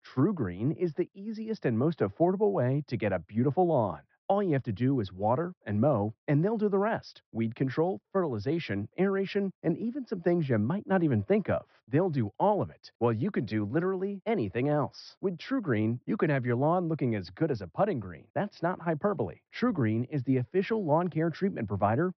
True Green is the easiest and most affordable way to get a beautiful lawn. All you have to do is water and mow, and they'll do the rest: weed control, fertilization, aeration, and even some things you might not even think of. They'll do all of it, while well, you can do literally anything else. With True Green, you can have your lawn looking as good as a putting green. That's not hyperbole. True green is the official lawn care treatment provider